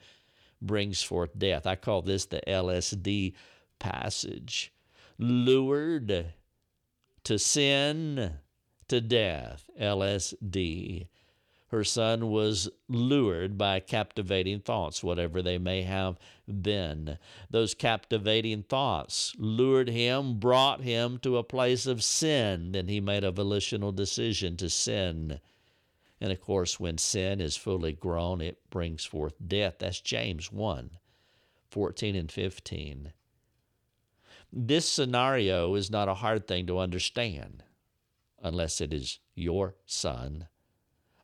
brings forth death. I call this the LSD passage. Lured to sin to death lsd her son was lured by captivating thoughts whatever they may have been those captivating thoughts lured him brought him to a place of sin and he made a volitional decision to sin and of course when sin is fully grown it brings forth death that's james 1 14 and 15 this scenario is not a hard thing to understand Unless it is your son,